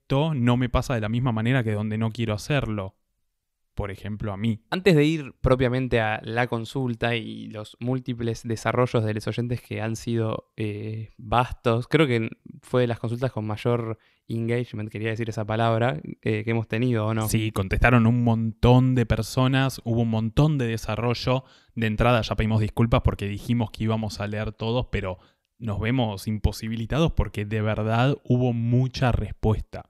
no me pasa de la misma manera que donde no quiero hacerlo? Por ejemplo, a mí. Antes de ir propiamente a la consulta y los múltiples desarrollos de los oyentes que han sido eh, vastos, creo que fue de las consultas con mayor engagement, quería decir esa palabra, eh, que hemos tenido o no. Sí, contestaron un montón de personas, hubo un montón de desarrollo. De entrada, ya pedimos disculpas porque dijimos que íbamos a leer todos, pero nos vemos imposibilitados porque de verdad hubo mucha respuesta.